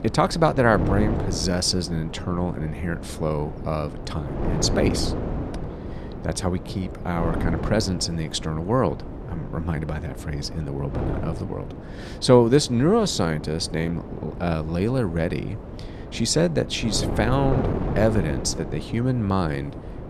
it talks about that our brain possesses an internal and inherent flow of time and space that's how we keep our kind of presence in the external world I'm reminded by that phrase in the world but not of the world. So this neuroscientist named uh, Layla Reddy, she said that she's found evidence that the human mind